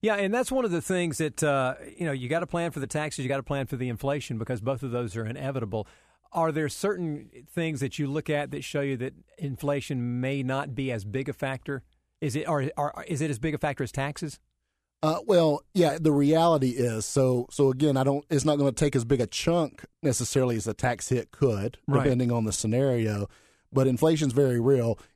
Yeah, and that's one of the things that uh, you know you got to plan for the taxes, you got to plan for the inflation because both of those are inevitable are there certain things that you look at that show you that inflation may not be as big a factor is it, or, or, is it as big a factor as taxes uh, well yeah the reality is so, so again i don't it's not going to take as big a chunk necessarily as a tax hit could depending right. on the scenario but inflation's very real